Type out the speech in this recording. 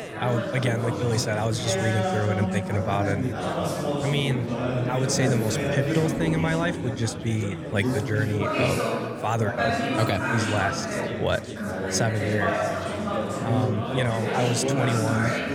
i would again like billy said i was just reading through it and thinking about it and i mean i would say the most pivotal thing in my life would just be like the journey of fatherhood okay these last what seven years um, you know i was 21